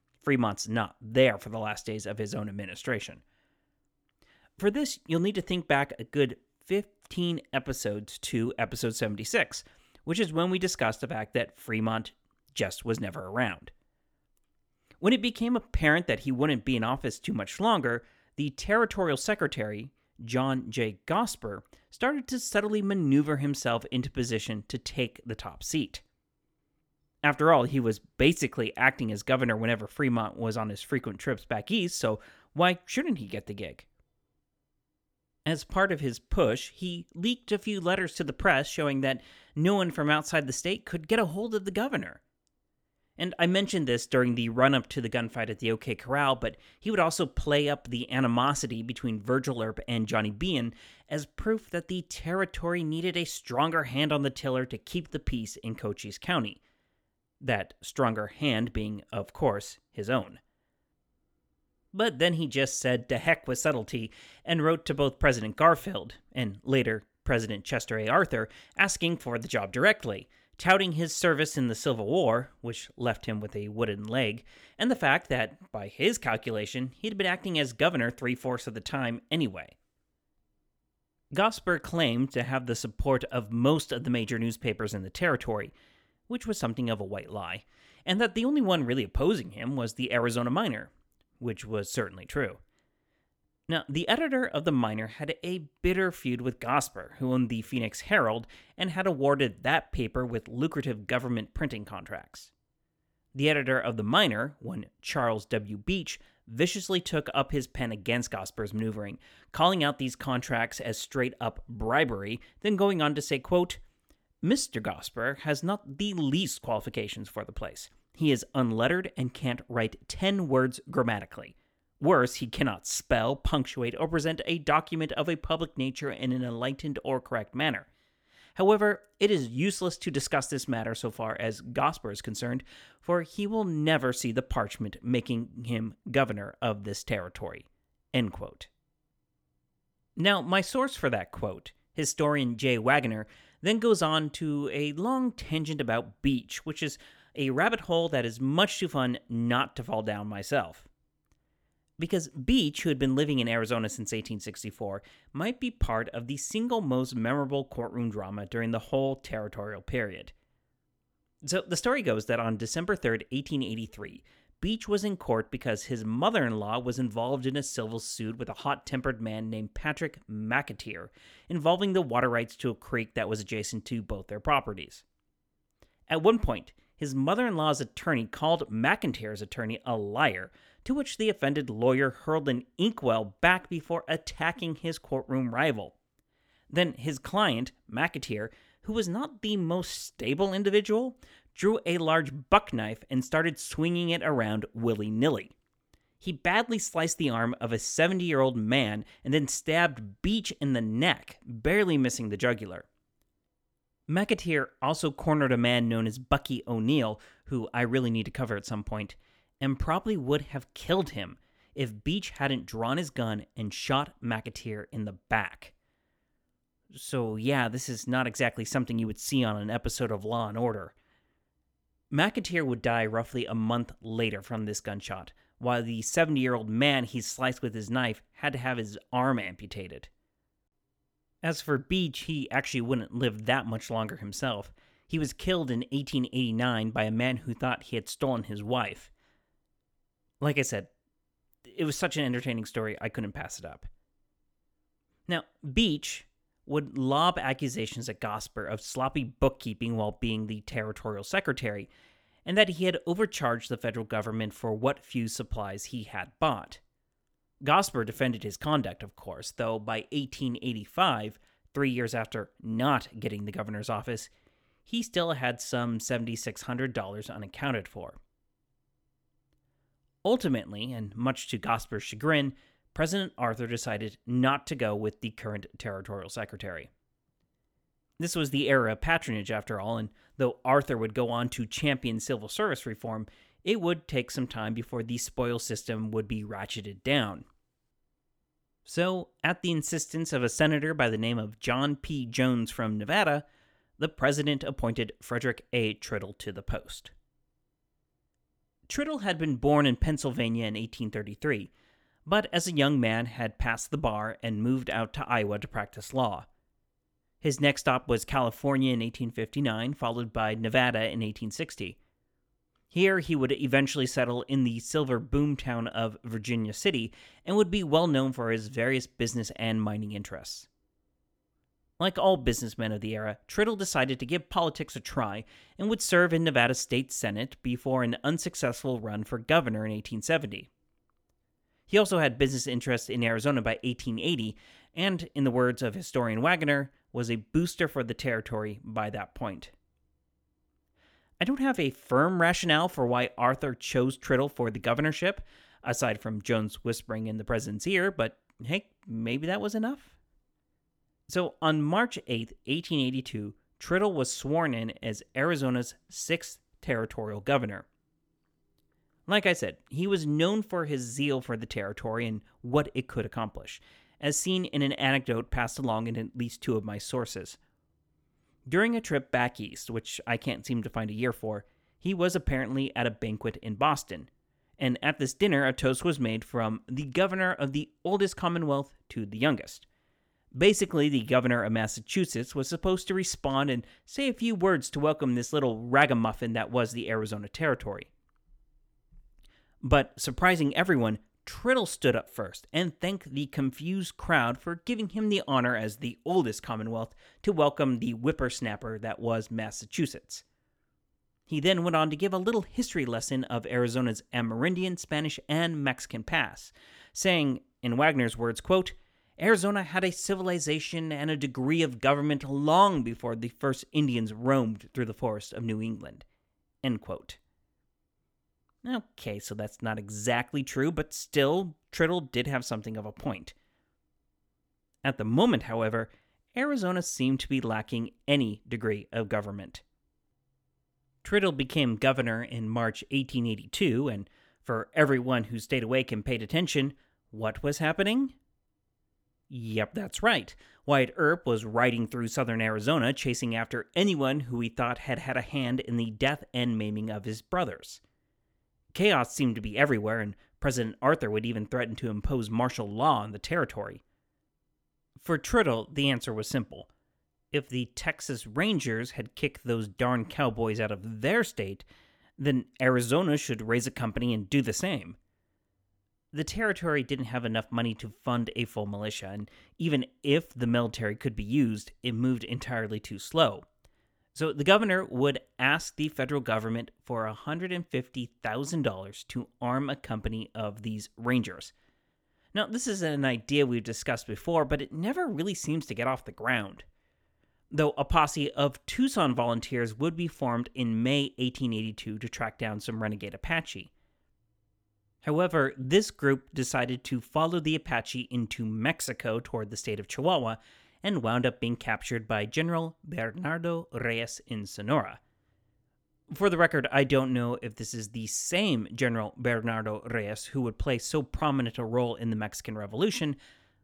Fremont's not there for the last days of his own administration. For this, you'll need to think back a good 15 episodes to episode 76 which is when we discussed the fact that fremont just was never around when it became apparent that he wouldn't be in office too much longer the territorial secretary john j. gosper started to subtly maneuver himself into position to take the top seat. after all he was basically acting as governor whenever fremont was on his frequent trips back east so why shouldn't he get the gig. As part of his push, he leaked a few letters to the press showing that no one from outside the state could get a hold of the governor. And I mentioned this during the run up to the gunfight at the OK Corral, but he would also play up the animosity between Virgil Earp and Johnny Behan as proof that the territory needed a stronger hand on the tiller to keep the peace in Cochise County. That stronger hand being, of course, his own. But then he just said to heck with subtlety and wrote to both President Garfield and later President Chester A. Arthur asking for the job directly, touting his service in the Civil War, which left him with a wooden leg, and the fact that, by his calculation, he'd been acting as governor three fourths of the time anyway. Gosper claimed to have the support of most of the major newspapers in the territory, which was something of a white lie, and that the only one really opposing him was the Arizona Miner which was certainly true now the editor of the miner had a bitter feud with gosper who owned the phoenix herald and had awarded that paper with lucrative government printing contracts the editor of the miner one charles w beach viciously took up his pen against gosper's maneuvering calling out these contracts as straight up bribery then going on to say quote mr gosper has not the least qualifications for the place he is unlettered and can't write ten words grammatically. Worse, he cannot spell, punctuate, or present a document of a public nature in an enlightened or correct manner. However, it is useless to discuss this matter so far as Gosper is concerned, for he will never see the parchment making him governor of this territory. End quote. Now, my source for that quote, historian Jay Wagoner, then goes on to a long tangent about Beach, which is a rabbit hole that is much too fun not to fall down myself. Because Beach, who had been living in Arizona since 1864, might be part of the single most memorable courtroom drama during the whole territorial period. So the story goes that on December 3rd, 1883, Beach was in court because his mother-in-law was involved in a civil suit with a hot-tempered man named Patrick McAteer, involving the water rights to a creek that was adjacent to both their properties. At one point... His mother in law's attorney called McIntyre's attorney a liar, to which the offended lawyer hurled an inkwell back before attacking his courtroom rival. Then his client, McIntyre, who was not the most stable individual, drew a large buck knife and started swinging it around willy nilly. He badly sliced the arm of a 70 year old man and then stabbed Beach in the neck, barely missing the jugular. McAteer also cornered a man known as Bucky O'Neill, who I really need to cover at some point, and probably would have killed him if Beach hadn't drawn his gun and shot McAteer in the back. So, yeah, this is not exactly something you would see on an episode of Law and Order. McAteer would die roughly a month later from this gunshot, while the 70 year old man he sliced with his knife had to have his arm amputated. As for Beach, he actually wouldn't live that much longer himself. He was killed in 1889 by a man who thought he had stolen his wife. Like I said, it was such an entertaining story, I couldn't pass it up. Now, Beach would lob accusations at Gosper of sloppy bookkeeping while being the territorial secretary, and that he had overcharged the federal government for what few supplies he had bought. Gosper defended his conduct, of course, though by 1885, three years after not getting the governor's office, he still had some $7,600 unaccounted for. Ultimately, and much to Gosper's chagrin, President Arthur decided not to go with the current territorial secretary. This was the era of patronage, after all, and though Arthur would go on to champion civil service reform, it would take some time before the spoil system would be ratcheted down. So, at the insistence of a senator by the name of John P. Jones from Nevada, the president appointed Frederick A. Triddle to the post. Triddle had been born in Pennsylvania in 1833, but as a young man had passed the bar and moved out to Iowa to practice law. His next stop was California in 1859, followed by Nevada in 1860. Here he would eventually settle in the silver boomtown of Virginia City, and would be well known for his various business and mining interests. Like all businessmen of the era, Triddle decided to give politics a try, and would serve in Nevada State Senate before an unsuccessful run for governor in 1870. He also had business interests in Arizona by 1880, and, in the words of historian Wagoner, was a booster for the territory by that point. I don't have a firm rationale for why Arthur chose Triddle for the governorship aside from Jones whispering in the president's ear, but hey, maybe that was enough. So, on March 8, 1882, Triddle was sworn in as Arizona's 6th territorial governor. Like I said, he was known for his zeal for the territory and what it could accomplish, as seen in an anecdote passed along in at least two of my sources. During a trip back east, which I can't seem to find a year for, he was apparently at a banquet in Boston. And at this dinner, a toast was made from the governor of the oldest commonwealth to the youngest. Basically, the governor of Massachusetts was supposed to respond and say a few words to welcome this little ragamuffin that was the Arizona Territory. But surprising everyone, triddle stood up first and thanked the confused crowd for giving him the honor as the oldest commonwealth to welcome the whippersnapper that was massachusetts. he then went on to give a little history lesson of arizona's amerindian spanish and mexican past saying in wagner's words quote arizona had a civilization and a degree of government long before the first indians roamed through the forests of new england. End quote. Okay, so that's not exactly true, but still, Triddle did have something of a point. At the moment, however, Arizona seemed to be lacking any degree of government. Triddle became governor in March 1882, and for everyone who stayed awake and paid attention, what was happening? Yep, that's right. Wyatt Earp was riding through southern Arizona chasing after anyone who he thought had had a hand in the death and maiming of his brothers. Chaos seemed to be everywhere, and President Arthur would even threaten to impose martial law on the territory. For Triddle, the answer was simple. If the Texas Rangers had kicked those darn cowboys out of their state, then Arizona should raise a company and do the same. The territory didn't have enough money to fund a full militia, and even if the military could be used, it moved entirely too slow. So, the governor would ask the federal government for $150,000 to arm a company of these rangers. Now, this is an idea we've discussed before, but it never really seems to get off the ground. Though a posse of Tucson volunteers would be formed in May 1882 to track down some renegade Apache. However, this group decided to follow the Apache into Mexico toward the state of Chihuahua. And wound up being captured by General Bernardo Reyes in Sonora. For the record, I don't know if this is the same General Bernardo Reyes who would play so prominent a role in the Mexican Revolution,